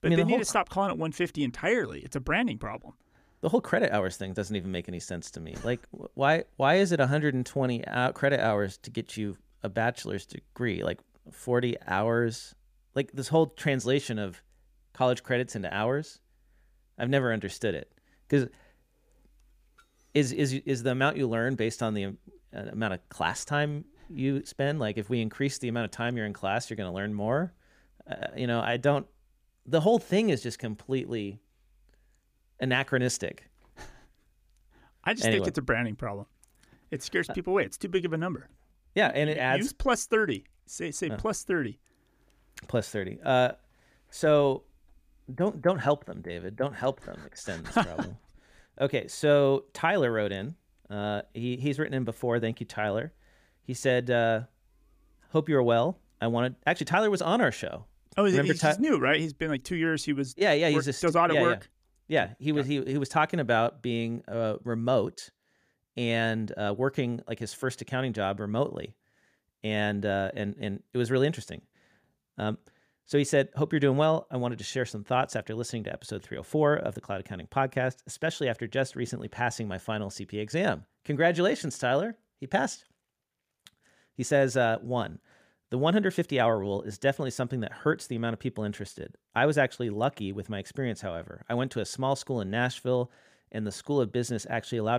I mean, they the need whole, to stop calling it 150 entirely. It's a branding problem the whole credit hours thing doesn't even make any sense to me like why why is it hundred and twenty credit hours to get you a bachelor's degree like forty hours like this whole translation of college credits into hours I've never understood it because is is is the amount you learn based on the amount of class time you spend like if we increase the amount of time you're in class, you're going to learn more. Uh, you know, I don't. The whole thing is just completely anachronistic. I just anyway. think it's a branding problem. It scares people away. It's too big of a number. Yeah, and it adds Use plus thirty. Say say uh, plus thirty. Plus thirty. Uh, so don't don't help them, David. Don't help them extend this problem. Okay. So Tyler wrote in. Uh, he he's written in before. Thank you, Tyler. He said, uh, Hope you're well. I wanted, actually, Tyler was on our show. Oh, Remember he's Ty- new, right? He's been like two years. He was, yeah, yeah, he was just of work. Yeah. yeah. He, yeah. Was, he, he was talking about being a remote and uh, working like his first accounting job remotely. And, uh, and, and it was really interesting. Um, so he said, Hope you're doing well. I wanted to share some thoughts after listening to episode 304 of the Cloud Accounting Podcast, especially after just recently passing my final CPA exam. Congratulations, Tyler. He passed. He says, uh, one, the 150 hour rule is definitely something that hurts the amount of people interested. I was actually lucky with my experience, however. I went to a small school in Nashville, and the School of Business actually